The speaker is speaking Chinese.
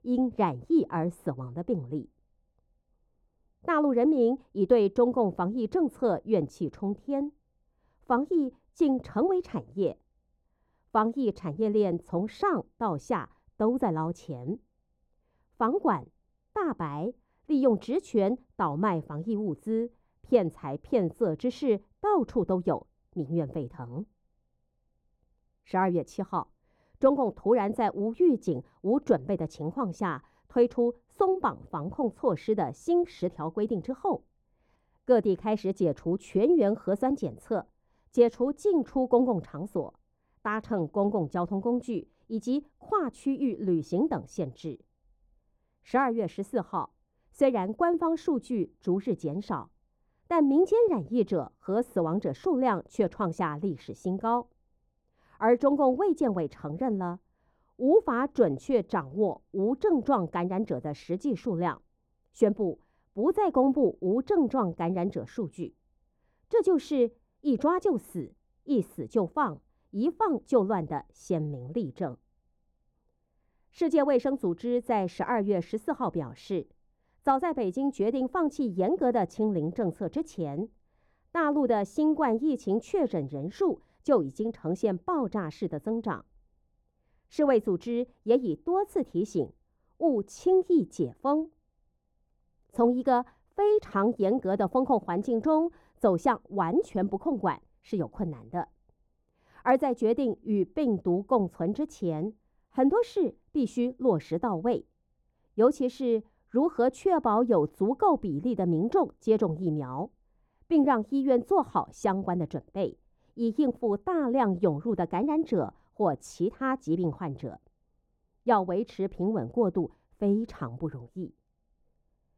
因染疫而死亡的病例。大陆人民已对中共防疫政策怨气冲天，防疫竟成为产业，防疫产业链从上到下都在捞钱。房管大白利用职权倒卖防疫物资、骗财骗色之事到处都有，民怨沸腾。十二月七号。中共突然在无预警、无准备的情况下推出松绑防控措施的新十条规定之后，各地开始解除全员核酸检测、解除进出公共场所、搭乘公共交通工具以及跨区域旅行等限制。十二月十四号，虽然官方数据逐日减少，但民间染疫者和死亡者数量却创下历史新高。而中共卫健委承认了，无法准确掌握无症状感染者的实际数量，宣布不再公布无症状感染者数据。这就是一抓就死，一死就放，一放就乱的鲜明例证。世界卫生组织在十二月十四号表示，早在北京决定放弃严格的清零政策之前。大陆的新冠疫情确诊人数就已经呈现爆炸式的增长。世卫组织也已多次提醒，勿轻易解封。从一个非常严格的风控环境中走向完全不控管是有困难的。而在决定与病毒共存之前，很多事必须落实到位，尤其是如何确保有足够比例的民众接种疫苗。并让医院做好相关的准备，以应付大量涌入的感染者或其他疾病患者。要维持平稳过渡非常不容易